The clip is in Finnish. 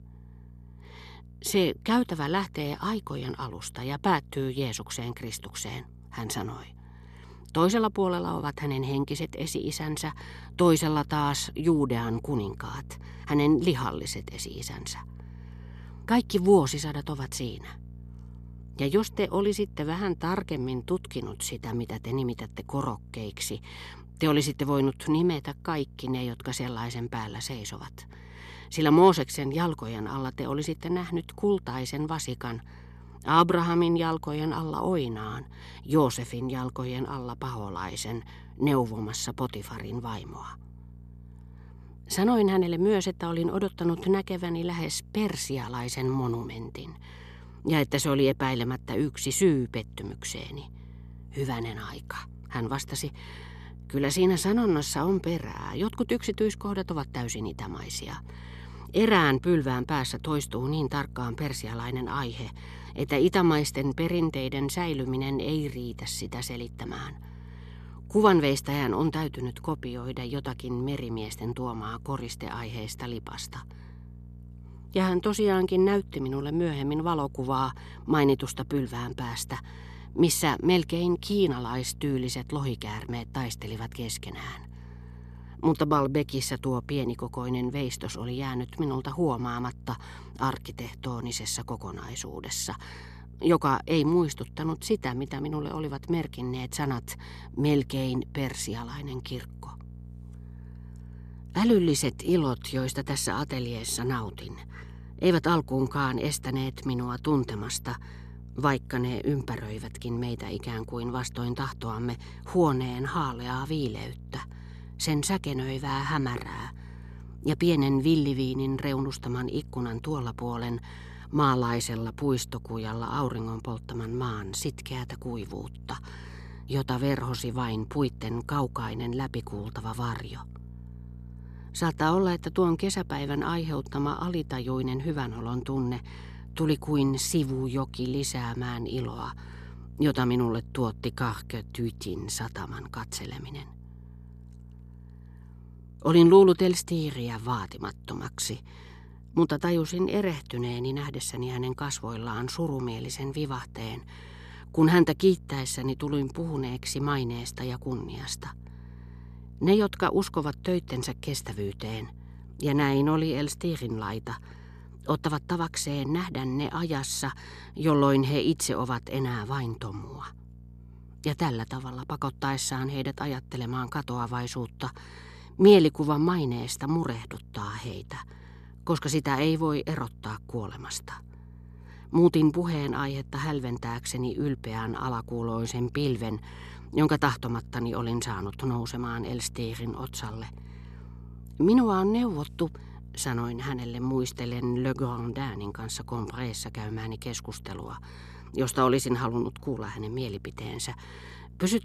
Se käytävä lähtee aikojen alusta ja päättyy Jeesukseen Kristukseen, hän sanoi. Toisella puolella ovat hänen henkiset esiisänsä, toisella taas Juudean kuninkaat, hänen lihalliset esiisänsä. Kaikki vuosisadat ovat siinä. Ja jos te olisitte vähän tarkemmin tutkinut sitä, mitä te nimitätte korokkeiksi, te olisitte voinut nimetä kaikki ne, jotka sellaisen päällä seisovat. Sillä Mooseksen jalkojen alla te olisitte nähnyt kultaisen vasikan, Abrahamin jalkojen alla oinaan, Joosefin jalkojen alla paholaisen, neuvomassa Potifarin vaimoa. Sanoin hänelle myös, että olin odottanut näkeväni lähes persialaisen monumentin, ja että se oli epäilemättä yksi syy pettymykseeni. Hyvänen aika, hän vastasi. Kyllä siinä sanonnassa on perää. Jotkut yksityiskohdat ovat täysin itämaisia. Erään pylvään päässä toistuu niin tarkkaan persialainen aihe, että itämaisten perinteiden säilyminen ei riitä sitä selittämään. Kuvanveistäjän on täytynyt kopioida jotakin merimiesten tuomaa koristeaiheista lipasta. Ja hän tosiaankin näytti minulle myöhemmin valokuvaa mainitusta pylvään päästä, missä melkein kiinalaistyyliset lohikäärmeet taistelivat keskenään mutta Balbekissä tuo pienikokoinen veistos oli jäänyt minulta huomaamatta arkkitehtoonisessa kokonaisuudessa, joka ei muistuttanut sitä, mitä minulle olivat merkinneet sanat melkein persialainen kirkko. Älylliset ilot, joista tässä ateljeessa nautin, eivät alkuunkaan estäneet minua tuntemasta, vaikka ne ympäröivätkin meitä ikään kuin vastoin tahtoamme huoneen haaleaa viileyttä. Sen säkenöivää hämärää ja pienen villiviinin reunustaman ikkunan tuolla puolen maalaisella puistokujalla auringon polttaman maan sitkeätä kuivuutta, jota verhosi vain puitten kaukainen läpikuultava varjo. Saattaa olla, että tuon kesäpäivän aiheuttama alitajuinen hyvänolon tunne tuli kuin sivujoki lisäämään iloa, jota minulle tuotti kahke tyytin sataman katseleminen. Olin luullut Elstiiriä vaatimattomaksi, mutta tajusin erehtyneeni nähdessäni hänen kasvoillaan surumielisen vivahteen, kun häntä kiittäessäni tulin puhuneeksi maineesta ja kunniasta. Ne, jotka uskovat töittensä kestävyyteen, ja näin oli Elstirin laita, ottavat tavakseen nähdä ne ajassa, jolloin he itse ovat enää vain tomua. Ja tällä tavalla pakottaessaan heidät ajattelemaan katoavaisuutta, mielikuva maineesta murehduttaa heitä, koska sitä ei voi erottaa kuolemasta. Muutin puheen aihetta hälventääkseni ylpeän alakuuloisen pilven, jonka tahtomattani olin saanut nousemaan elstiirin otsalle. Minua on neuvottu, sanoin hänelle muistellen Le Dainin kanssa kompreessa käymääni keskustelua, josta olisin halunnut kuulla hänen mielipiteensä,